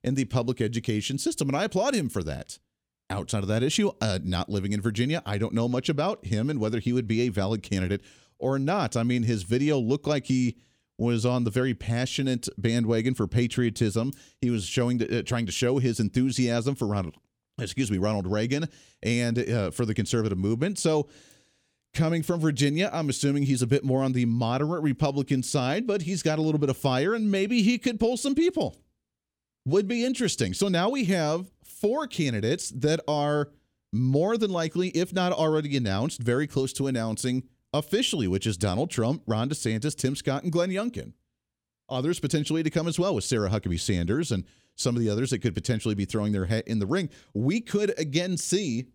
and the public education system. And I applaud him for that. Outside of that issue, uh, not living in Virginia, I don't know much about him and whether he would be a valid candidate or not. I mean, his video looked like he was on the very passionate bandwagon for patriotism. He was showing uh, trying to show his enthusiasm for Ronald excuse me Ronald Reagan and uh, for the conservative movement. So coming from Virginia, I'm assuming he's a bit more on the moderate Republican side, but he's got a little bit of fire and maybe he could pull some people. Would be interesting. So now we have four candidates that are more than likely if not already announced, very close to announcing officially which is donald trump ron desantis tim scott and glenn youngkin others potentially to come as well with sarah huckabee sanders and some of the others that could potentially be throwing their hat in the ring we could again see